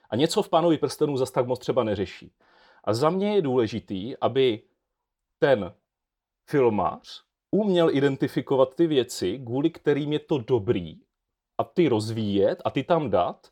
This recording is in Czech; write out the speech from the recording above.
a něco v pánovi prstenů za tak moc třeba neřeší. A za mě je důležitý, aby ten filmář, uměl identifikovat ty věci, kvůli kterým je to dobrý a ty rozvíjet a ty tam dát,